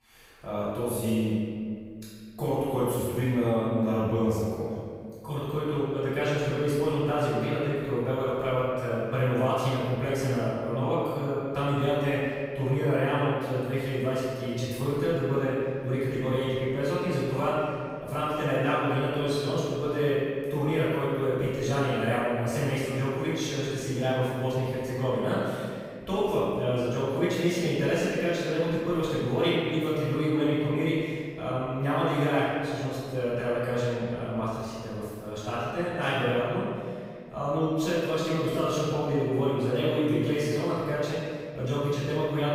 а, този корт, който се строи на, на ръба на закона. Корт, който, да кажем, ще бъде използван тази година, тъй като в Белград правят реновации на комплекса на Новак. Там идеята е турнира реално от 2024 да бъде дори категория ATP 500. Затова в рамките на една година този сезон ще бъде турнира, който е притежание реално на семейство Джокович, ще се играе в Босния и Херцеговина. Толкова за Джокович, си е интересен, така че за него те първа ще говорим. Идват и други големи турнири. Няма да играе, всъщност, трябва да кажем, на мастърсите в Штатите, най-вероятно. Но след това ще има достатъчно поводи да говорим за него. Идва и Клей сезона, така че Джокович е тема,